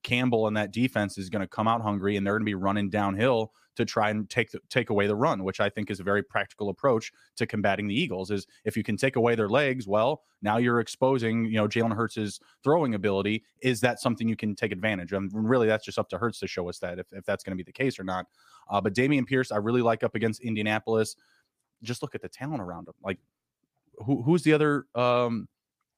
Campbell and that defense is going to come out hungry and they're going to be running downhill to try and take the, take away the run, which I think is a very practical approach to combating the Eagles. Is if you can take away their legs, well, now you're exposing, you know, Jalen Hurts' throwing ability. Is that something you can take advantage of? And really, that's just up to Hurts to show us that if, if that's going to be the case or not. Uh, but Damian Pierce, I really like up against Indianapolis. Just look at the talent around him. Like, who, who's the other? Um,